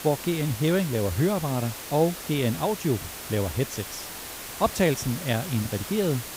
hvor GN Hearing laver høreapparater og GN Audio laver headsets. Optagelsen er en redigeret